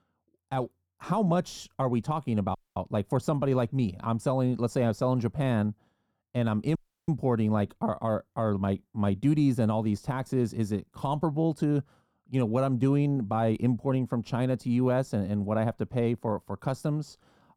how much are we talking about like for somebody like me I'm selling let's say I'm selling Japan and I'm importing like are, are, are my my duties and all these taxes is it comparable to you know what I'm doing by importing from China to US and, and what I have to pay for for customs